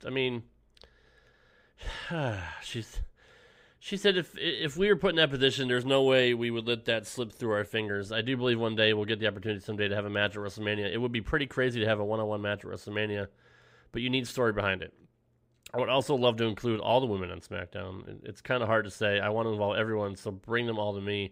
I mean, she's she said if if we were put in that position, there's no way we would let that slip through our fingers. I do believe one day we'll get the opportunity someday to have a match at WrestleMania. It would be pretty crazy to have a one on one match at WrestleMania, but you need story behind it i would also love to include all the women on smackdown it's kind of hard to say i want to involve everyone so bring them all to me